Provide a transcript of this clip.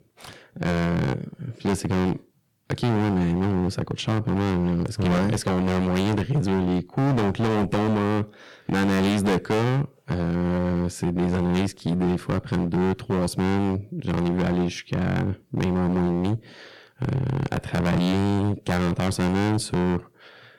Puis là, c'est comme, OK, oui, mais non, là, ça coûte cher, pas mal. Là. Est-ce ouais. qu'on a un moyen de réduire les coûts? Donc là, on tombe en analyse de cas. Euh, c'est des analyses qui des fois prennent deux trois semaines j'en ai vu aller jusqu'à même un mois et demi euh, à travailler 40 heures semaine sur